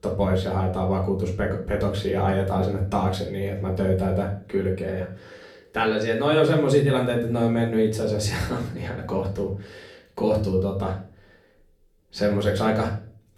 pois ja haetaan vakuutuspetoksia ja ajetaan sinne taakse niin, että mä töitä tätä kylkeen ja tällaisia. Että noi on semmoisia tilanteita, että noin on mennyt itse ja ihan, kohtuu, kohtuu tota, semmoiseksi aika